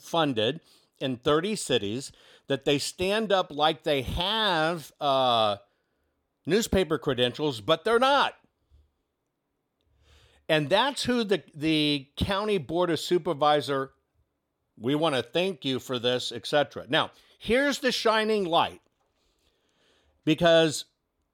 funded in 30 cities that they stand up like they have uh, newspaper credentials, but they're not. And that's who the the county board of supervisor we want to thank you for this etc now here's the shining light because